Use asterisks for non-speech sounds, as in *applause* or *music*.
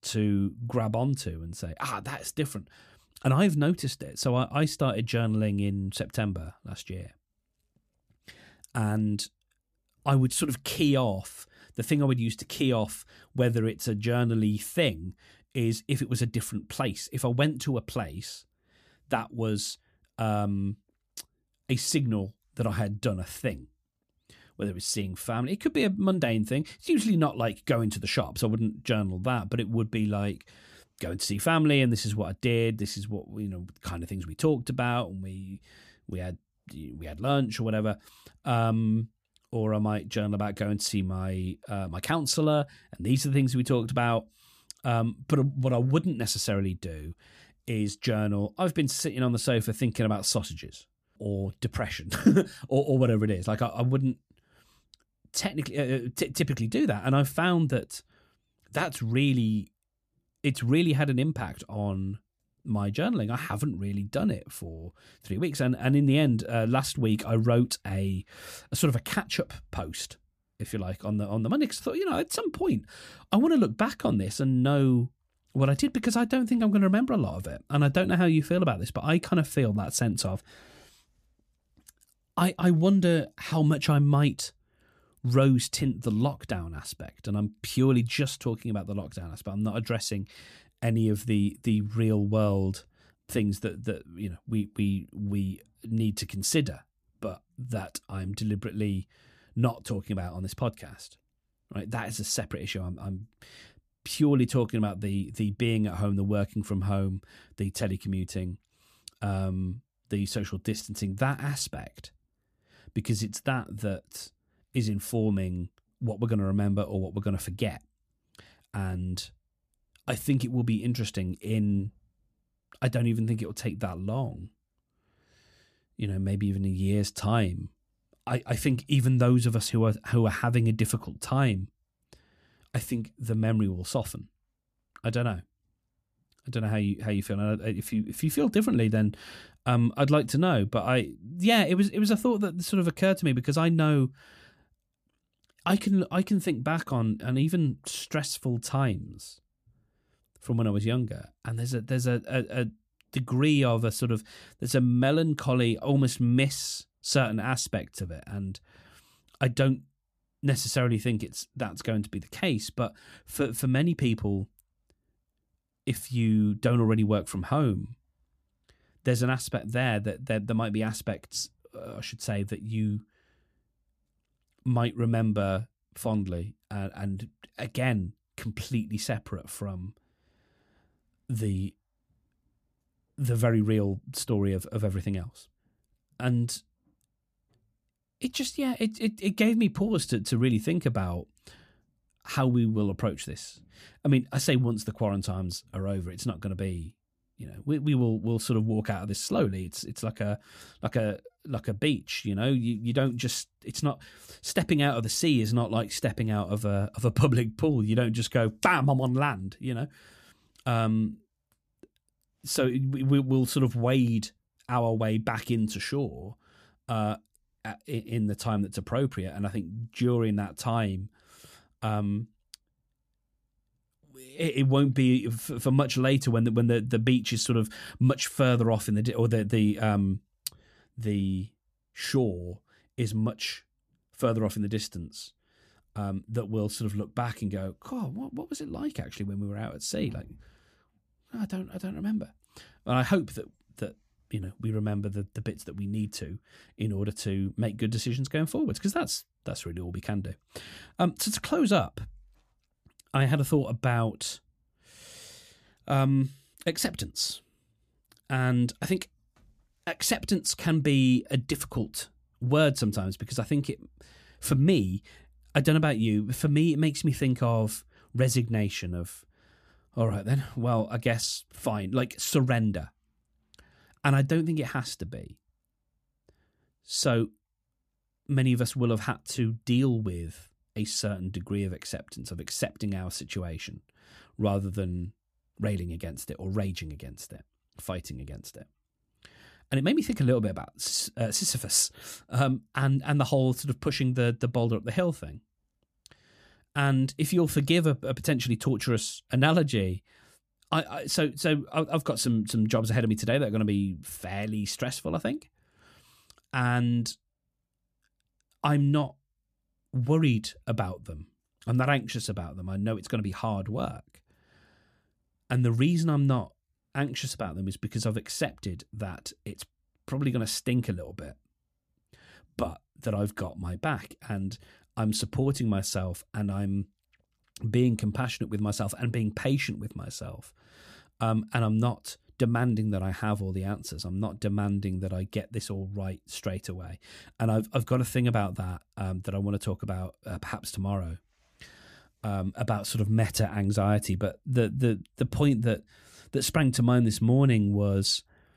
to grab onto and say, "Ah, that's different," and I've noticed it. So I started journaling in September last year, and I would sort of key off the thing I would use to key off whether it's a journaly thing is if it was a different place. If I went to a place that was um, a signal that I had done a thing. Whether it was seeing family, it could be a mundane thing. It's usually not like going to the shops. So I wouldn't journal that, but it would be like going to see family, and this is what I did. This is what you know, the kind of things we talked about, and we we had we had lunch or whatever. Um, or I might journal about going to see my uh, my counsellor, and these are the things we talked about. Um, but what I wouldn't necessarily do is journal. I've been sitting on the sofa thinking about sausages or depression *laughs* or, or whatever it is. Like I, I wouldn't technically uh, t- typically do that, and i found that that's really it's really had an impact on my journaling i haven't really done it for three weeks and and in the end uh, last week I wrote a, a sort of a catch up post if you like on the on the Monday I thought you know at some point I want to look back on this and know what I did because I don't think I'm going to remember a lot of it, and I don't know how you feel about this, but I kind of feel that sense of i I wonder how much I might rose tint the lockdown aspect and I'm purely just talking about the lockdown aspect I'm not addressing any of the the real world things that that you know we we we need to consider but that I'm deliberately not talking about on this podcast right that is a separate issue I'm I'm purely talking about the the being at home the working from home the telecommuting um the social distancing that aspect because it's that that is informing what we're going to remember or what we're going to forget, and I think it will be interesting. In I don't even think it will take that long. You know, maybe even a year's time. I, I think even those of us who are who are having a difficult time, I think the memory will soften. I don't know. I don't know how you how you feel. If you if you feel differently, then um I'd like to know. But I yeah it was it was a thought that sort of occurred to me because I know. I can I can think back on and even stressful times from when I was younger, and there's a there's a, a, a degree of a sort of there's a melancholy, almost miss certain aspects of it, and I don't necessarily think it's that's going to be the case. But for for many people, if you don't already work from home, there's an aspect there that, that there might be aspects uh, I should say that you might remember fondly and, and again completely separate from the the very real story of of everything else and it just yeah it, it it gave me pause to to really think about how we will approach this i mean i say once the quarantines are over it's not going to be you know we we will we'll sort of walk out of this slowly it's it's like a like a like a beach you know you, you don't just it's not stepping out of the sea is not like stepping out of a of a public pool you don't just go bam i'm on land you know um so we, we will sort of wade our way back into shore uh at, in the time that's appropriate and i think during that time um it, it won't be for, for much later when the when the, the beach is sort of much further off in the or the the um the shore is much further off in the distance um, that we'll sort of look back and go, God, what, what was it like actually when we were out at sea? Like, I don't I don't remember. And I hope that that you know we remember the, the bits that we need to in order to make good decisions going forwards. Because that's that's really all we can do. Um, so to close up, I had a thought about um, acceptance. And I think Acceptance can be a difficult word sometimes because I think it. For me, I don't know about you. But for me, it makes me think of resignation. Of all right then. Well, I guess fine. Like surrender. And I don't think it has to be. So many of us will have had to deal with a certain degree of acceptance of accepting our situation, rather than railing against it or raging against it, fighting against it. And it made me think a little bit about uh, Sisyphus, um, and and the whole sort of pushing the the boulder up the hill thing. And if you'll forgive a, a potentially torturous analogy, I, I so so I've got some some jobs ahead of me today that are going to be fairly stressful. I think, and I'm not worried about them. I'm not anxious about them. I know it's going to be hard work, and the reason I'm not anxious about them is because i've accepted that it's probably going to stink a little bit but that i've got my back and i'm supporting myself and i'm being compassionate with myself and being patient with myself um and i'm not demanding that i have all the answers i'm not demanding that i get this all right straight away and i've i've got a thing about that um that i want to talk about uh, perhaps tomorrow um about sort of meta anxiety but the the the point that that sprang to mind this morning was